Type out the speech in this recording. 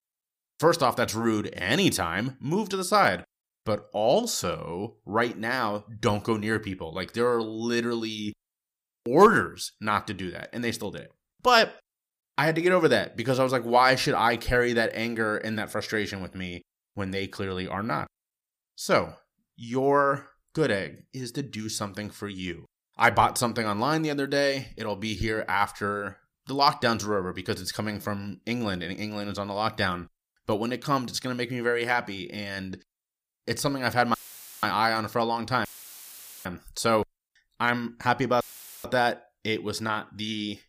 First off, that's rude anytime. Move to the side. But also, right now, don't go near people. Like, there are literally orders not to do that. And they still did. But I had to get over that because I was like, why should I carry that anger and that frustration with me when they clearly are not? So, your good egg is to do something for you. I bought something online the other day. It'll be here after the lockdowns are over because it's coming from England and England is on the lockdown. But when it comes, it's going to make me very happy. And it's something I've had my eye on for a long time. So I'm happy about that. It was not the